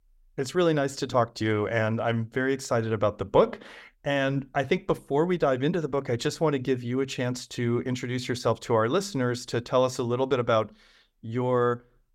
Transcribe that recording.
It's really nice to talk to you, and I'm very excited about the book. And I think before we dive into the book, I just want to give you a chance to introduce yourself to our listeners to tell us a little bit about your